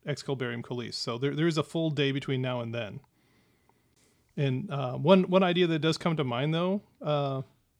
excalbarium Colise, So there, there is a full day between now and then. And uh, one, one idea that does come to mind though